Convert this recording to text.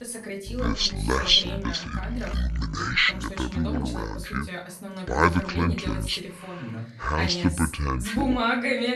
This lesson, this illumination of everyone around you, by the Clintons, has the potential